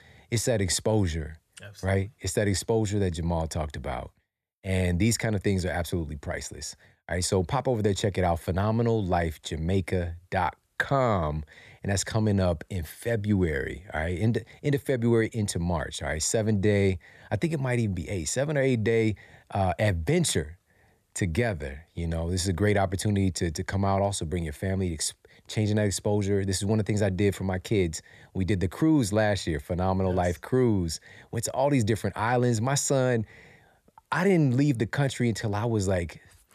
it's that exposure, absolutely. right? It's that exposure that Jamal talked about. And these kind of things are absolutely priceless. All right, so pop over there, check it out, phenomenal dot and that's coming up in February. All right, into into February, into March. All right, seven day. I think it might even be a seven or eight day uh, adventure together. You know, this is a great opportunity to to come out, also bring your family, changing that exposure. This is one of the things I did for my kids. We did the cruise last year, phenomenal nice. life cruise, went to all these different islands. My son, I didn't leave the country until I was like.